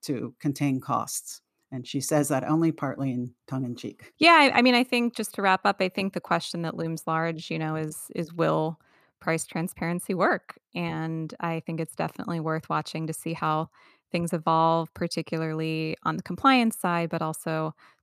to contain costs. And she says that only partly in tongue in cheek. Yeah, I, I mean, I think just to wrap up, I think the question that looms large, you know, is is will price transparency work. And I think it's definitely worth watching to see how things evolve, particularly on the compliance side, but also